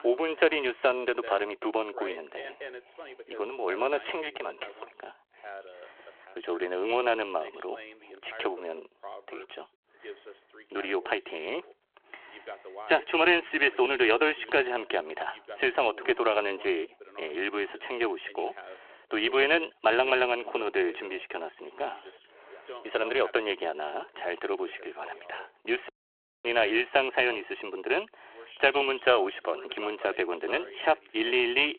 5분짜리 뉴스 하는데도 발음이 두번 꼬이는데 이거는 뭐 얼마나 챙길 게 많겠습니까? 그죠. 렇 우리는 응원하는 마음으로 지켜보면 되겠죠. 누리호 파이팅 자, 주말엔 CBS 오늘도 8시까지 함께합니다 세상 어떻게 돌아가는지 1부에서 챙겨보시고 또 2부에는 말랑말랑한 코너들 준비시켜놨으니까 이 사람들이 어떤 얘기하나 잘 들어보시길 바랍니다 뉴스에 의견이나 일상사연 있으신 분들은 짧은 문자 50원 긴 문자 100원되는 샵1212